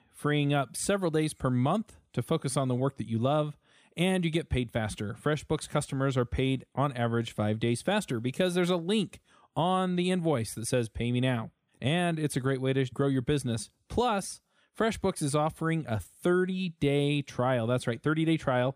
freeing up several days per month to focus on the work that you love, and you get paid faster. FreshBooks customers are paid on average five days faster because there's a link on the invoice that says Pay Me Now. And it's a great way to grow your business. Plus, FreshBooks is offering a 30-day trial. That's right, 30-day trial